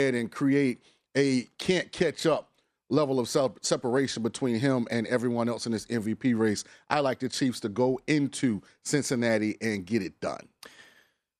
and create a can't catch up level of separation between him and everyone else in this MVP race. I like the Chiefs to go into Cincinnati and get it done.